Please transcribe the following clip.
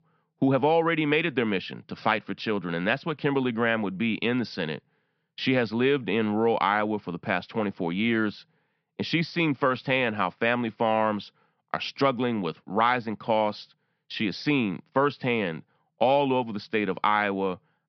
who have already made it their mission to fight for children. And that's what Kimberly Graham would be in the Senate. She has lived in rural Iowa for the past 24 years, and she's seen firsthand how family farms are struggling with rising costs. She has seen firsthand all over the state of Iowa